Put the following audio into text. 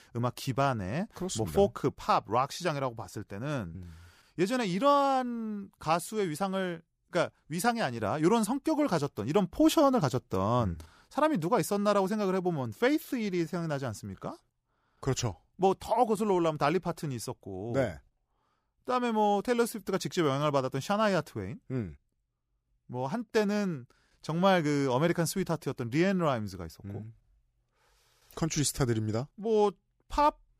음악 기반의 그렇습니다. 뭐 포크 팝락 시장이라고 봤을 때는 음. 예전에 이러한 가수의 위상을 그러니까 위상이 아니라 이런 성격을 가졌던 이런 포션을 가졌던 음. 사람이 누가 있었나라고 생각을 해보면 페이스 일이 생각나지 않습니까? 그렇죠. 뭐더 거슬러 올라오면 달리 파트이 있었고 네. 그다음에 뭐 테일러 스위프트가 직접 영향을 받았던 샤나이아트웨인 음. 뭐 한때는 정말 그 아메리칸 스위트하트였던 리앤 라임즈가 있었고. 컨츄리 음. 스타들입니다. 뭐팝